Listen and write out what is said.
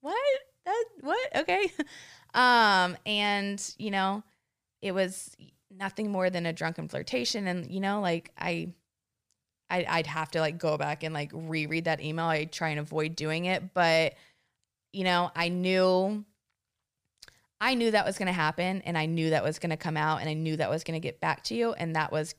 what? That what? Okay." Um, and you know, it was nothing more than a drunken flirtation and you know, like I I I'd have to like go back and like reread that email. I try and avoid doing it, but you know, I knew I knew that was gonna happen and I knew that was gonna come out and I knew that was gonna get back to you, and that was